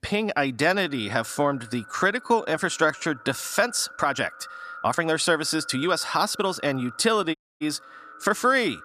Ping Identity have formed the Critical Infrastructure Defense Project, offering their services to U.S. hospitals and utilities for free,